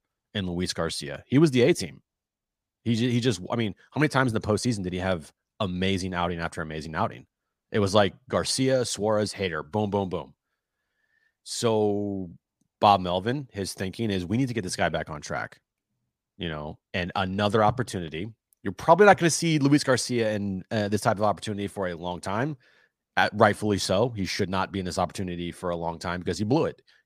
in luis garcia he was the a team He he just i mean how many times in the postseason did he have amazing outing after amazing outing it was like garcia suarez hater boom boom boom so bob melvin his thinking is we need to get this guy back on track you know and another opportunity you're probably not going to see luis garcia in uh, this type of opportunity for a long time At, rightfully so he should not be in this opportunity for a long time because he blew it